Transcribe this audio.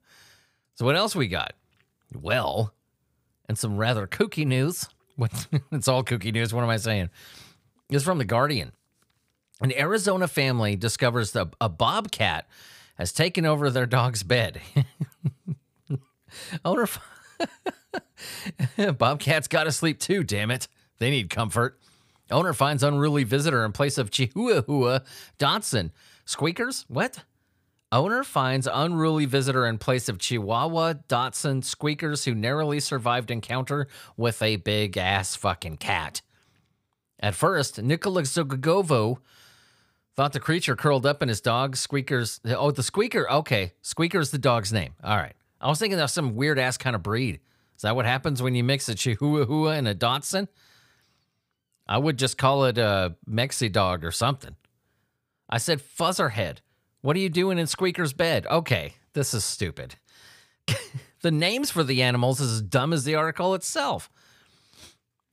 So, what else we got? Well, and some rather kooky news. What's, it's all kooky news. What am I saying? It's from The Guardian. An Arizona family discovers that a bobcat has taken over their dog's bed. Owner, <if, laughs> bobcats got to sleep too, damn it. They need comfort. Owner finds unruly visitor in place of Chihuahua Dotson. Squeakers? What? Owner finds unruly visitor in place of Chihuahua Dotson, Squeakers, who narrowly survived encounter with a big ass fucking cat. At first, Nikola Zugogovo thought the creature curled up in his dog, Squeakers. Oh, the Squeaker? Okay. Squeaker's is the dog's name. All right. I was thinking of some weird ass kind of breed. Is that what happens when you mix a Chihuahua and a Dotson? I would just call it a uh, Mexi dog or something. I said, Fuzzerhead, what are you doing in Squeaker's bed? Okay, this is stupid. the names for the animals is as dumb as the article itself.